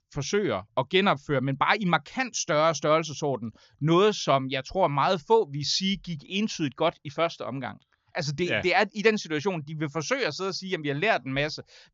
forsøger at genopføre, men bare i markant større størrelsesorden noget, som jeg tror meget få vi sige, gik entydigt godt i første omgang. Altså det, ja. det er at i den situation, de vil forsøge at sidde og sige, at vi har lært en masse,